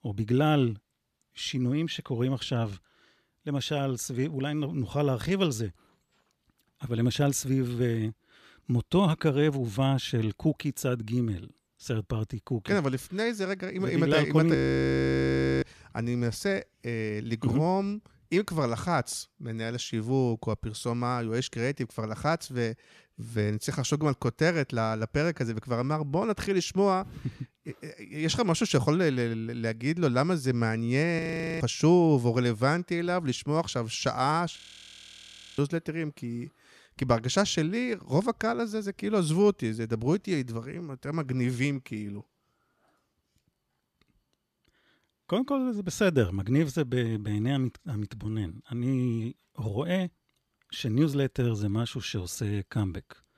או בגלל שינויים שקורים עכשיו, למשל סביב, אולי נוכל להרחיב על זה, אבל למשל סביב אה, מותו הקרב ובא של קוקי צד ג' סרט פרטי קוקי. כן, אבל לפני זה רגע, אם אתה, הקומיני... אם שאני מנסה אה, לגרום... Mm-hmm. אם כבר לחץ, מנהל השיווק או הפרסום או איש קריאיטיב כבר לחץ, ו- ונצטרך לחשוב גם על כותרת לפרק הזה, וכבר אמר, בואו נתחיל לשמוע, יש לך משהו שיכול ל- ל- ל- להגיד לו למה זה מעניין, חשוב, או רלוונטי אליו, לשמוע עכשיו שעה שמדברים הניוזלטרים? כי, כי בהרגשה שלי, רוב הקהל הזה זה כאילו עזבו אותי, זה ידברו איתי על דברים יותר מגניבים כאילו. קודם כל זה בסדר, מגניב זה בעיני המתבונן. אני רואה שניוזלטר זה משהו שעושה קאמבק.